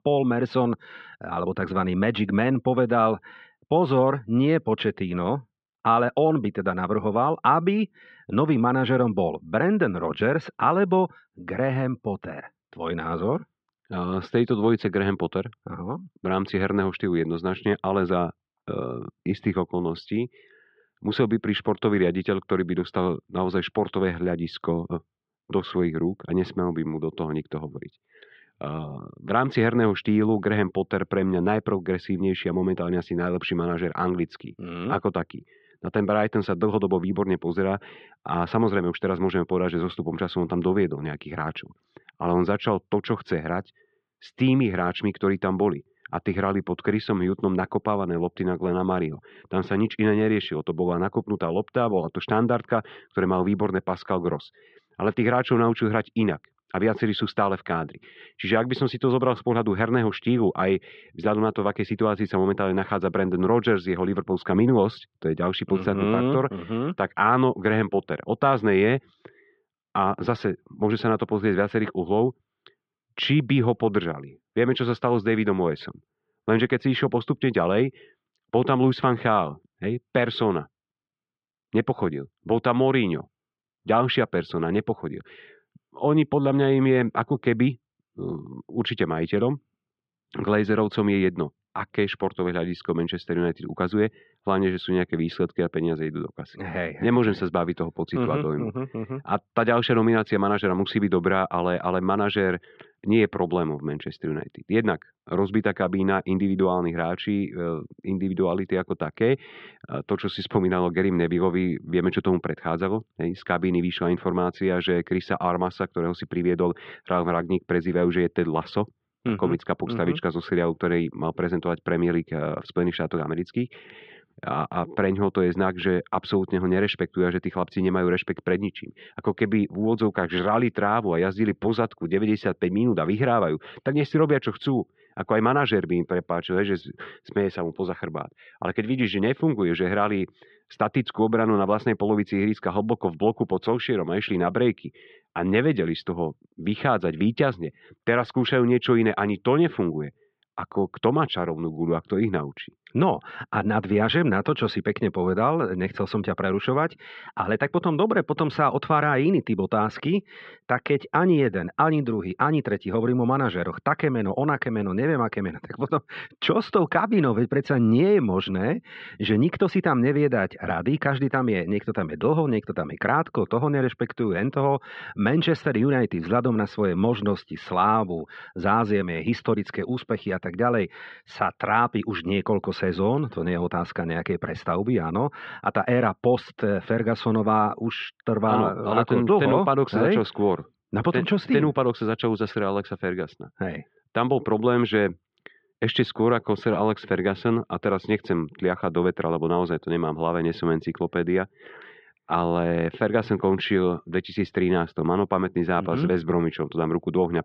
Paul Merson, alebo tzv. Magic Man, povedal: Pozor, nie Početíno, ale on by teda navrhoval, aby novým manažerom bol Brandon Rogers alebo Graham Potter. Tvoj názor? Z tejto dvojice Graham Potter uh-huh. v rámci herného štýlu jednoznačne, ale za uh, istých okolností musel by pri športový riaditeľ, ktorý by dostal naozaj športové hľadisko do svojich rúk a nesmel by mu do toho nikto hovoriť. Uh, v rámci herného štýlu Graham Potter pre mňa najprogresívnejší a momentálne asi najlepší manažér anglický uh-huh. ako taký na ten Brighton sa dlhodobo výborne pozera a samozrejme už teraz môžeme povedať, že zostupom so postupom času on tam doviedol nejakých hráčov. Ale on začal to, čo chce hrať s tými hráčmi, ktorí tam boli. A tí hrali pod Krysom Hutnom nakopávané lopty na Glena Mario. Tam sa nič iné neriešilo. To bola nakopnutá lopta, bola to štandardka, ktoré mal výborné Pascal Gross. Ale tých hráčov naučil hrať inak a viacerí sú stále v kádri. Čiže ak by som si to zobral z pohľadu herného štíhu aj vzhľadu na to, v akej situácii sa momentálne nachádza Brandon Rogers, jeho liverpoolská minulosť, to je ďalší podstatný uh-huh, faktor, uh-huh. tak áno, Graham Potter. Otázne je, a zase môže sa na to pozrieť z viacerých uhlov, či by ho podržali. Vieme, čo sa stalo s Davidom Oesom. Lenže keď si išiel postupne ďalej, bol tam Louis van Gaal, hej, persona. Nepochodil. Bol tam Mourinho, ďalšia persona. Nepochodil. Oni podľa mňa im je ako keby, určite majiteľom, glazerovcom je jedno aké športové hľadisko Manchester United ukazuje, hlavne, že sú nejaké výsledky a peniaze idú do kasy. Hej, hej, Nemôžem hej. sa zbaviť toho pocitu uh-huh, a dojmu. Uh-huh, uh-huh. A tá ďalšia nominácia manažera musí byť dobrá, ale, ale manažer nie je problémom v Manchester United. Jednak rozbitá kabína, individuálnych hráči, individuality ako také, to, čo si spomínalo Gerim Nebivovi, vieme, čo tomu predchádzalo. Z kabíny vyšla informácia, že Krisa Armasa, ktorého si priviedol Ralph prezývajú, že je Ted Laso. Uh-huh. komická postavička uh-huh. zo seriálu, ktorej mal prezentovať premiérlík v amerických. A, a pre ňoho to je znak, že absolútne ho nerešpektujú a že tí chlapci nemajú rešpekt pred ničím. Ako keby v úvodzovkách žrali trávu a jazdili pozadku 95 minút a vyhrávajú, tak nie si robia, čo chcú. Ako aj manažér by im prepáčil, že smeje sa mu poza chrbát. Ale keď vidíš, že nefunguje, že hrali statickú obranu na vlastnej polovici hrícka hlboko v bloku pod solšierom a išli na brejky. A nevedeli z toho vychádzať výťazne. Teraz skúšajú niečo iné, ani to nefunguje, ako kto má čarovnú gulu a kto ich naučí. No a nadviažem na to, čo si pekne povedal, nechcel som ťa prerušovať, ale tak potom dobre, potom sa otvára aj iný typ otázky, tak keď ani jeden, ani druhý, ani tretí, hovorím o manažeroch, také meno, onaké meno, neviem aké meno, tak potom čo s tou kabinou, veď predsa nie je možné, že nikto si tam nevie dať rady, každý tam je, niekto tam je dlho, niekto tam je krátko, toho nerešpektujú, len toho. Manchester United vzhľadom na svoje možnosti, slávu, zázemie, historické úspechy a tak ďalej sa trápi už niekoľko sezón, to nie je otázka nejakej prestavby, áno. A tá éra post Fergasonová už trvá ale ten, úpadok sa hej? začal skôr. Na potom ten, čo s tým? ten úpadok sa začal za Sir Alexa Fergusona. Tam bol problém, že ešte skôr ako Sir Alex Ferguson, a teraz nechcem tliachať do vetra, lebo naozaj to nemám v hlave, nie som encyklopédia, ale Ferguson končil v 2013. Mano pamätný zápas s mm-hmm. s to dám ruku do ohňa, 5-5.